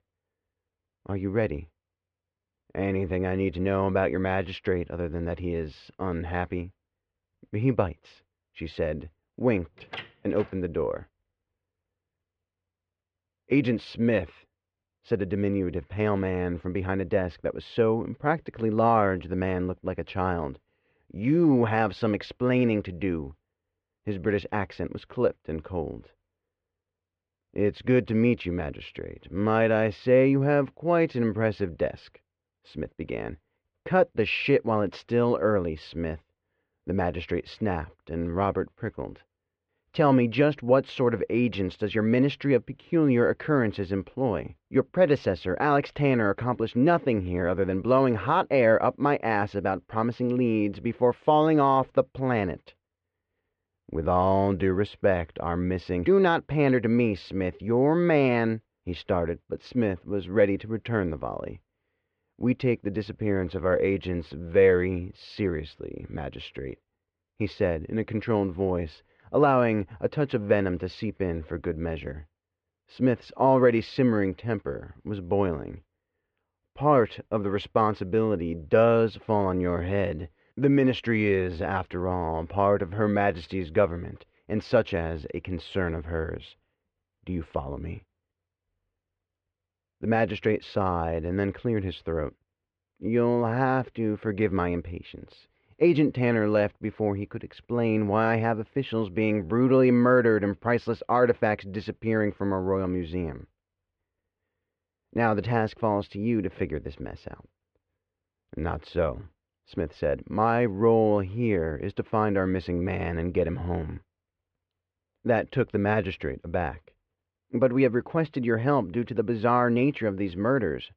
Are you ready? Anything I need to know about your magistrate other than that he is unhappy? He bites, she said, winked, and opened the door. Agent Smith, said a diminutive pale man from behind a desk that was so impractically large the man looked like a child, you have some explaining to do his British accent was clipped and cold. It's good to meet you, Magistrate. Might I say you have quite an impressive desk, Smith began. Cut the shit while it's still early, Smith. The Magistrate snapped and Robert prickled. Tell me just what sort of agents does your Ministry of Peculiar Occurrences employ? Your predecessor, Alex Tanner, accomplished nothing here other than blowing hot air up my ass about promising leads before falling off the planet. With all due respect, our missing-" Do not pander to me, Smith. Your man-" He started, but Smith was ready to return the volley. "We take the disappearance of our agents very seriously, magistrate," he said in a controlled voice, allowing a touch of venom to seep in for good measure. Smith's already simmering temper was boiling. "Part of the responsibility does fall on your head. The ministry is, after all, part of Her Majesty's government, and such as a concern of hers. Do you follow me? The magistrate sighed and then cleared his throat. You'll have to forgive my impatience. Agent Tanner left before he could explain why I have officials being brutally murdered and priceless artifacts disappearing from a royal museum. Now the task falls to you to figure this mess out. Not so. Smith said. My role here is to find our missing man and get him home. That took the magistrate aback. But we have requested your help due to the bizarre nature of these murders,